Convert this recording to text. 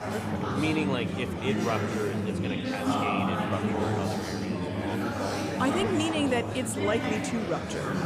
earthquake. Meaning, like, if it ruptures, it's going to cascade and rupture other areas along the fault? I think meaning that it's likely to rupture,